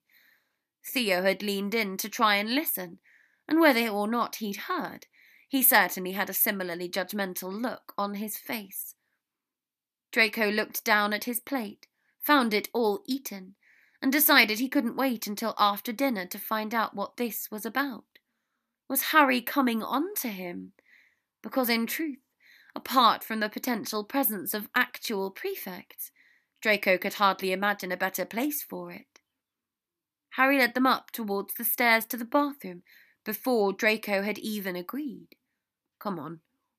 Theo had leaned in to try and listen, and whether or not he'd heard, he certainly had a similarly judgmental look on his face. Draco looked down at his plate, found it all eaten, and decided he couldn't wait until after dinner to find out what this was about. Was Harry coming on to him? Because, in truth, apart from the potential presence of actual prefects, Draco could hardly imagine a better place for it. Harry led them up towards the stairs to the bathroom. Before Draco had even agreed. Come on,